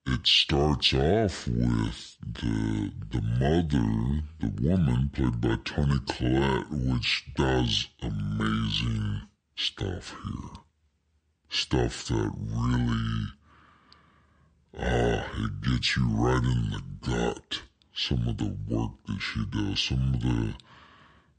it starts off with the the mother, the woman played by Tony Collette, which does amazing stuff here, stuff that really uh, it gets you right in the gut. Some of the work that she does, some of the